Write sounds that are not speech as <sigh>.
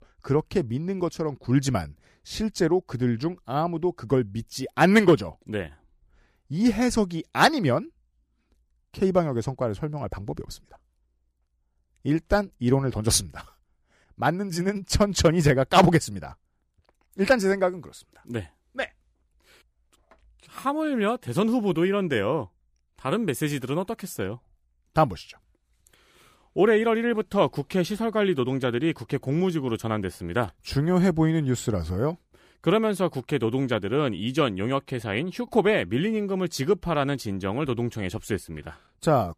그렇게 믿는 것처럼 굴지만, 실제로 그들 중 아무도 그걸 믿지 않는 거죠. 네. 이 해석이 아니면, K방역의 성과를 설명할 방법이 없습니다. 일단 이론을 던졌습니다. <laughs> 맞는지는 천천히 제가 까보겠습니다. 일단 제 생각은 그렇습니다. 네. 네. 하물며 대선 후보도 이런데요. 다른 메시지들은 어떻겠어요? 다음 보시죠. 올해 1월 1일부터 국회 시설관리 노동자들이 국회 공무직으로 전환됐습니다. 중요해 보이는 뉴스라서요? 그러면서 국회 노동자들은 이전 용역회사인 휴콥에 밀린 임금을 지급하라는 진정을 노동청에 접수했습니다. 자